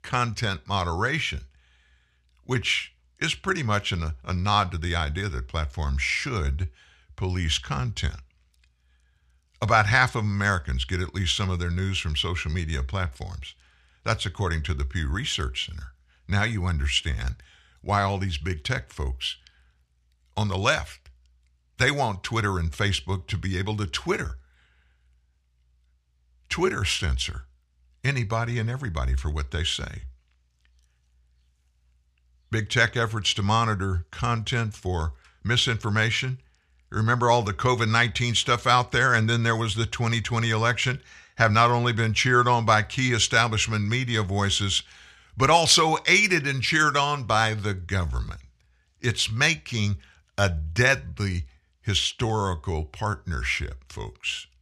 content moderation, which is pretty much an, a nod to the idea that platforms should police content about half of americans get at least some of their news from social media platforms that's according to the pew research center now you understand why all these big tech folks on the left they want twitter and facebook to be able to twitter twitter censor anybody and everybody for what they say big tech efforts to monitor content for misinformation Remember all the COVID 19 stuff out there, and then there was the 2020 election? Have not only been cheered on by key establishment media voices, but also aided and cheered on by the government. It's making a deadly historical partnership, folks.